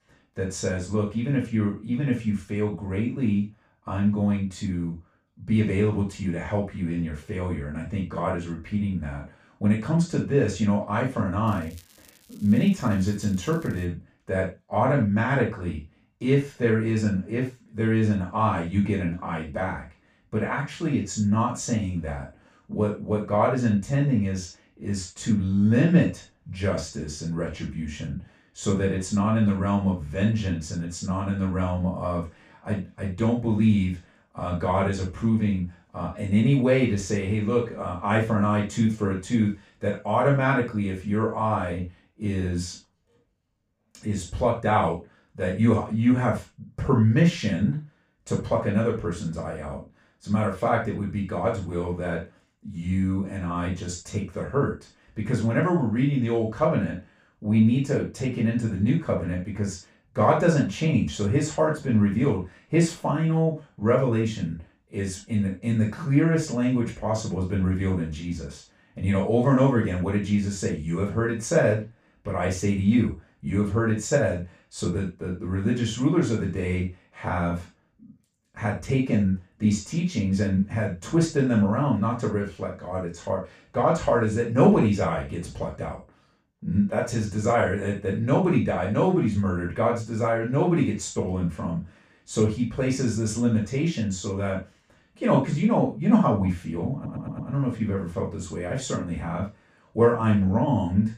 that says, "Look, even if you even if you fail greatly, I'm going to be available to you to help you in your failure." And I think God is repeating that when it comes to this. You know, eye for an eye. Many times it's interpreted that automatically, if there is an if there is an eye, you get an eye back. But actually, it's not saying that. What what God is intending is is to limit justice and retribution so that it's not in the realm of vengeance and it's not in the realm of I, I don't believe uh, God is approving uh, in any way to say Hey look uh, eye for an eye tooth for a tooth that automatically if your eye is is plucked out that you ha- you have permission to pluck another person's eye out As a matter of fact it would be God's will that you and I just take the hurt. Because whenever we're reading the old covenant, we need to take it into the new covenant because God doesn't change. So his heart's been revealed. His final revelation is in in the clearest language possible, has been revealed in Jesus. And you know, over and over again, what did Jesus say? You have heard it said, but I say to you, you have heard it said. So that the, the religious rulers of the day have had taken these teachings and had twisted them around not to reflect God its heart. God's heart is that nobody's eye gets plucked out. That's his desire, that, that nobody died, nobody's murdered. God's desire, nobody gets stolen from. So he places this limitation so that, you know, because you know, you know how we feel. I don't know if you've ever felt this way. I certainly have, where I'm wronged,